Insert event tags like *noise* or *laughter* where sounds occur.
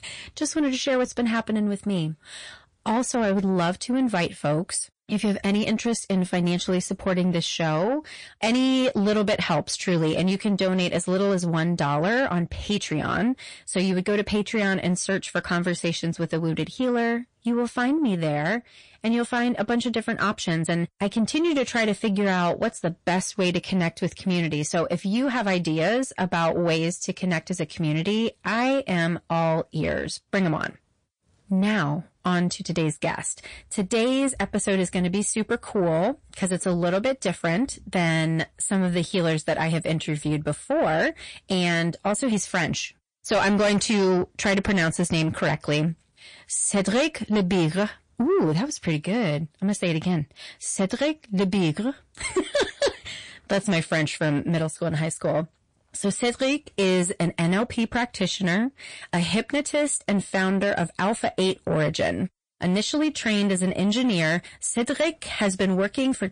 just wanted to share what's been happening with me. Also, I would love to invite folks. If you have any interest in financially supporting this show, any little bit helps truly. And you can donate as little as $1 on Patreon. So you would go to Patreon and search for Conversations with a Wounded Healer. You will find me there and you'll find a bunch of different options. And I continue to try to figure out what's the best way to connect with community. So if you have ideas about ways to connect as a community, I am all ears. Bring them on. Now, on to today's guest. Today's episode is gonna be super cool because it's a little bit different than some of the healers that I have interviewed before. And also he's French. So I'm going to try to pronounce his name correctly. Cedric Le Bigre. Ooh, that was pretty good. I'm gonna say it again. Cedric Le Bigre. *laughs* That's my French from middle school and high school. So, Cedric is an NLP practitioner, a hypnotist, and founder of Alpha 8 Origin. Initially trained as an engineer, Cedric has been working for